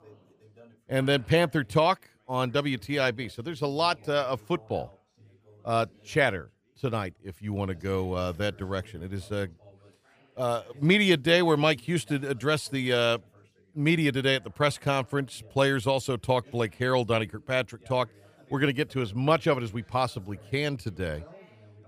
and then Panther talk on WTIB. So there's a lot uh, of football uh, chatter. Tonight, if you want to go uh, that direction, it is a uh, uh, media day where Mike Houston addressed the uh, media today at the press conference. Players also talked, Blake Harold, Donnie Kirkpatrick talked. We're going to get to as much of it as we possibly can today.